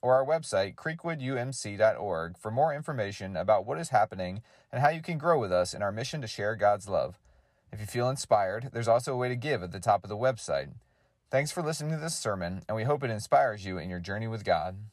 or our website creekwoodumc.org for more information about what is happening and how you can grow with us in our mission to share God's love. If you feel inspired, there's also a way to give at the top of the website. Thanks for listening to this sermon, and we hope it inspires you in your journey with God.